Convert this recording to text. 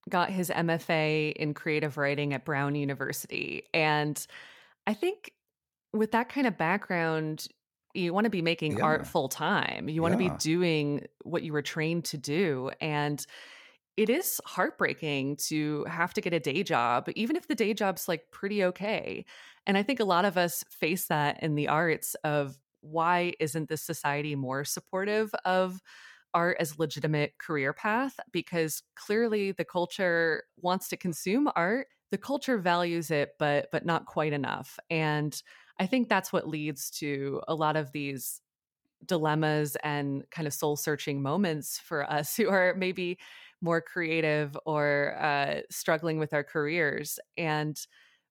got his MFA in creative writing at Brown University and I think with that kind of background you want to be making yeah. art full time. You yeah. want to be doing what you were trained to do and it is heartbreaking to have to get a day job even if the day job's like pretty okay. And I think a lot of us face that in the arts of why isn't this society more supportive of Art as legitimate career path because clearly the culture wants to consume art, the culture values it, but but not quite enough, and I think that's what leads to a lot of these dilemmas and kind of soul searching moments for us who are maybe more creative or uh, struggling with our careers. And